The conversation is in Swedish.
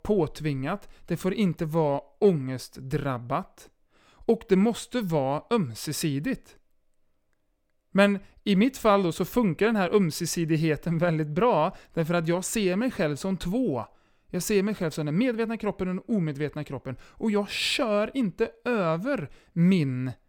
påtvingat. Det får inte vara ångestdrabbat. Och det måste vara ömsesidigt. Men i mitt fall då, så funkar den här ömsesidigheten väldigt bra, därför att jag ser mig själv som två. Jag ser mig själv som den medvetna kroppen och den omedvetna kroppen. Och jag kör inte över min